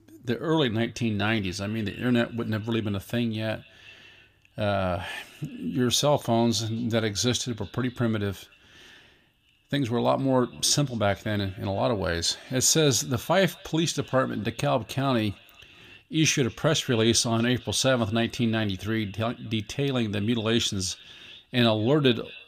The early 1990s. I mean, the internet wouldn't have really been a thing yet. Uh, your cell phones that existed were pretty primitive. Things were a lot more simple back then in, in a lot of ways. It says the Fife Police Department in DeKalb County issued a press release on April 7th, 1993, t- detailing the mutilations and alerted